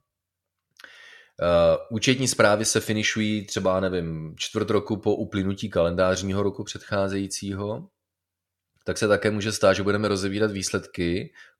Uh, účetní zprávy se finišují třeba, nevím, čtvrt roku po uplynutí kalendářního roku předcházejícího. Tak se také může stát, že budeme rozevídat výsledky